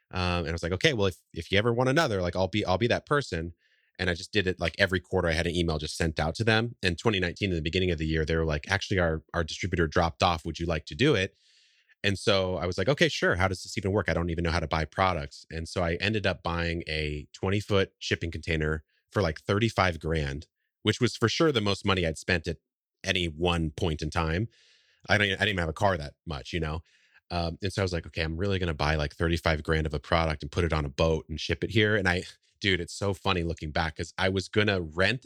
and I was like, okay, well if if you ever want another, like I'll be I'll be that person. And I just did it like every quarter. I had an email just sent out to them. And 2019, in the beginning of the year, they were like, actually, our, our distributor dropped off. Would you like to do it? And so I was like, okay, sure. How does this even work? I don't even know how to buy products. And so I ended up buying a 20 foot shipping container for like 35 grand, which was for sure the most money I'd spent at any one point in time. I didn't even have a car that much, you know? Um, and so I was like, okay, I'm really going to buy like 35 grand of a product and put it on a boat and ship it here. And I, dude, it's so funny looking back because I was going to rent